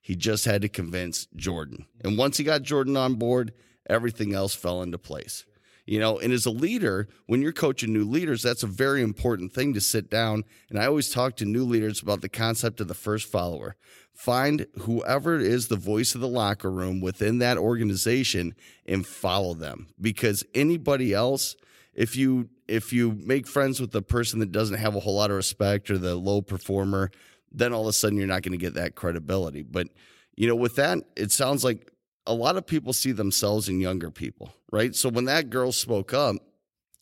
he just had to convince Jordan. And once he got Jordan on board, everything else fell into place. You know, and as a leader, when you're coaching new leaders, that's a very important thing to sit down. And I always talk to new leaders about the concept of the first follower. Find whoever is the voice of the locker room within that organization and follow them. Because anybody else, if you, if you make friends with the person that doesn't have a whole lot of respect or the low performer, then all of a sudden you're not going to get that credibility. But, you know, with that, it sounds like, a lot of people see themselves in younger people right so when that girl spoke up